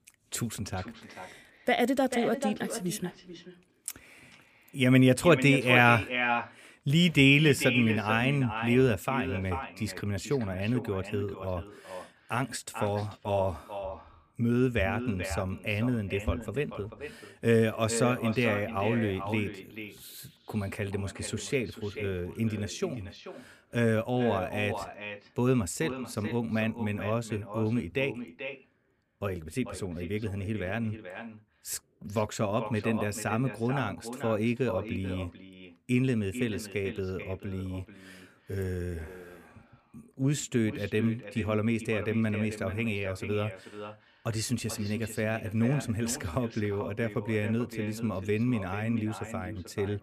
Tusind tak. Hvad er det, der driver din aktivisme? Jamen, jeg tror, at det er lige dele sådan min egen levede erfaring med diskrimination og andetgjorthed og angst for at møde verden som andet end det, folk forventede. Og så en der afledt, kunne man kalde det måske social indignation over, at både mig selv som ung mand, men også unge i dag og LGBT-personer i virkeligheden i hele verden, vokser op med den der samme grundangst for ikke at blive indlemmet i fællesskabet, og blive øh, udstødt af dem, de holder mest af, og dem, man er mest afhængig af, osv. Og, og det synes jeg simpelthen ikke er fair, at nogen som helst skal opleve, og derfor bliver jeg nødt til ligesom at vende min egen livserfaring til